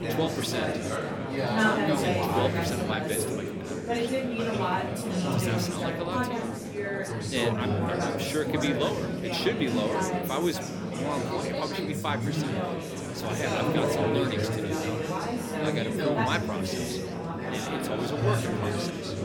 Twelve percent—I'm losing twelve percent of my bids to my competitors. Does that sound like a lot to you? And I'm—I'm I'm sure it could be lower. It should be lower if I was more on point. It probably should be five percent. So I have—I've got some learnings to do, don't I? I got to improve in my process, and it's always a working process.